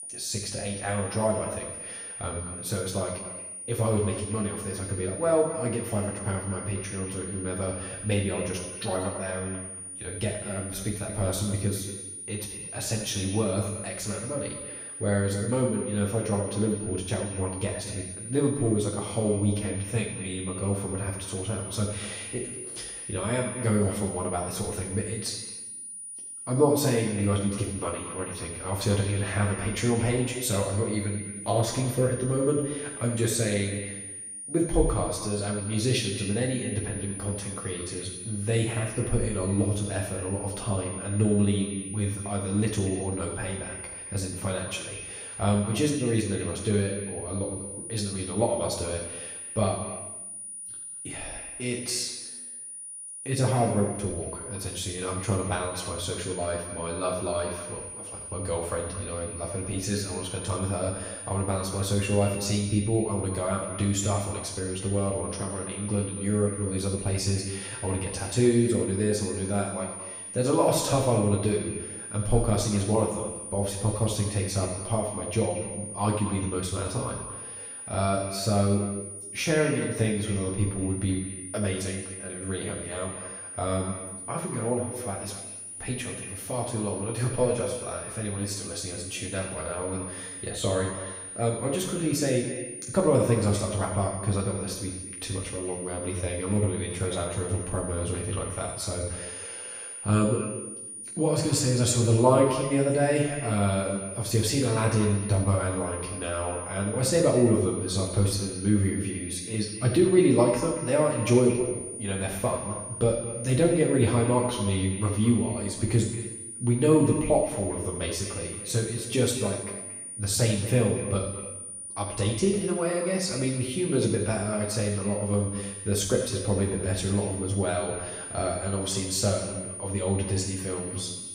six to eight hour drive, I think. Um, so it's like, if I was making money off this, I could be like, well, I get 500 pounds from my Patreons or whomever. Maybe I'll just drive up there and, you know, get, um, speak to that person because it's essentially worth x amount of money whereas at the moment you know if i drive up to liverpool to chat with one guest i mean liverpool is like a whole weekend thing me and my girlfriend would have to sort out so it you know i am going off on one about this sort of thing but it's i'm not saying you guys need to give me money or anything obviously i don't even have a patreon page so i'm not even asking for it at the moment i'm just saying with podcasters and with musicians and with any independent content creators they have to put in a lot of effort and a lot of time and normally with either little or no payback as in financially um, which isn't the reason any of us do it or a lot of, isn't the reason a lot of us do it but yeah it's it's a hard rope to walk, essentially. You know, I'm trying to balance my social life, my love life. Well, love life, my girlfriend. You know, I love her to pieces. I want to spend time with her. I want to balance my social life and seeing people. I want to go out and do stuff. I want to experience the world. I want to travel around England and Europe and all these other places. I want to get tattoos. I want to do this. I want to do that. Like, there's a lot of stuff I want to do, and podcasting is one of them. But obviously, podcasting takes up, apart from my job, arguably the most amount of time. Uh, so, sharing it and things with other people would be. Amazing, and it would really help me out. Um, I've been going on for about this Patreon thing for far too long, and I do apologise for that. If anyone is still listening, hasn't tuned out by now, then yeah, sorry. Um, I'll just quickly say a couple of other things. I'll start to wrap up because I don't want this to be too much of a long rambly thing. I'm not going to do intros, outros, or promos or anything like that. So. um what I was going to say is, I saw The Lion King the other day. Uh, obviously, I've seen Aladdin, Dumbo, and Lion King now. And what I say about all of them, as I've posted in the movie reviews, is I do really like them. They are enjoyable, you know, they're fun, but they don't get really high marks from me review wise because we know the plot for all of them, basically. So it's just like the same film, but updated in a way i guess i mean the humor's a bit better i'd say in a lot of them the script is probably a bit better in a lot of them as well uh, and obviously in certain of the older disney films